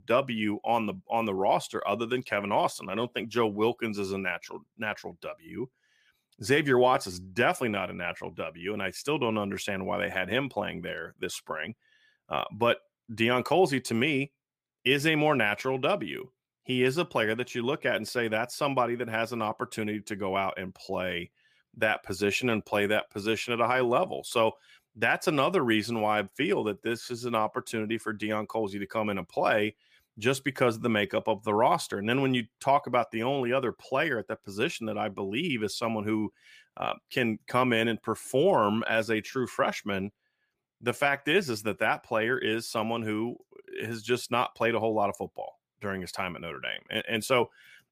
W on the on the roster other than Kevin Austin. I don't think Joe Wilkins is a natural natural w. Xavier Watts is definitely not a natural W, and I still don't understand why they had him playing there this spring. Uh, but Dion Colsey, to me, is a more natural w. He is a player that you look at and say that's somebody that has an opportunity to go out and play that position and play that position at a high level. So, that's another reason why I feel that this is an opportunity for Dion Colsey to come in and play just because of the makeup of the roster and then when you talk about the only other player at that position that I believe is someone who uh, can come in and perform as a true freshman the fact is is that that player is someone who has just not played a whole lot of football during his time at Notre Dame and, and so